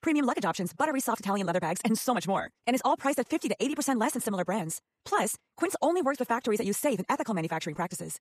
premium luggage options, buttery soft Italian leather bags, and so much more. And it's all priced at 50 to 80% less than similar brands. Plus, Quince only works with factories that use safe and ethical manufacturing practices.